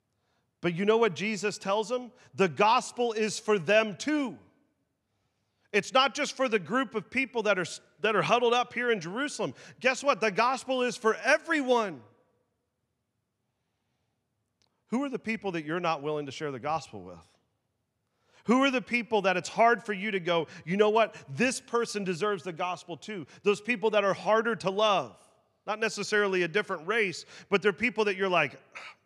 But you know what Jesus tells them? The gospel is for them too. It's not just for the group of people that are, that are huddled up here in Jerusalem. Guess what? The gospel is for everyone. Who are the people that you're not willing to share the gospel with? Who are the people that it's hard for you to go? You know what? This person deserves the gospel too. Those people that are harder to love, not necessarily a different race, but they're people that you're like,